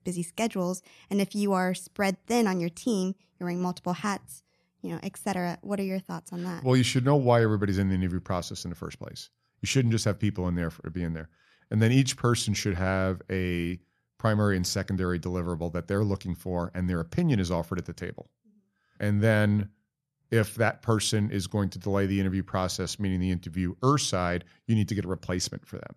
busy schedules. And if you are spread thin on your team, you're wearing multiple hats, you know, et cetera. What are your thoughts on that? Well, you should know why everybody's in the interview process in the first place. You shouldn't just have people in there for being there. And then each person should have a primary and secondary deliverable that they're looking for, and their opinion is offered at the table. And then, if that person is going to delay the interview process, meaning the interviewer side, you need to get a replacement for them.